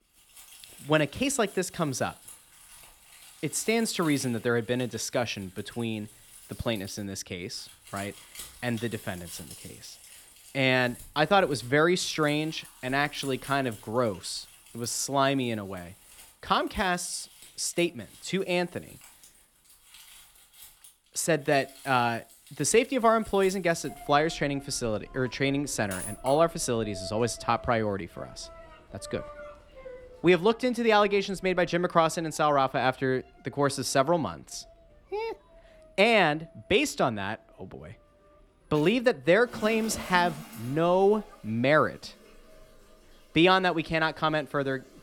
when a case like this comes up, it stands to reason that there had been a discussion between the plaintiffs in this case, right, and the defendants in the case. And I thought it was very strange and actually kind of gross. It was slimy in a way. Comcast's statement to Anthony said that uh, the safety of our employees and guests at Flyers Training Facility or Training Center and all our facilities is always a top priority for us. That's good. We have looked into the allegations made by Jim McCrossin and Sal Rafa after the course of several months, eh. and based on that, oh boy, believe that their claims have no merit beyond that we cannot comment further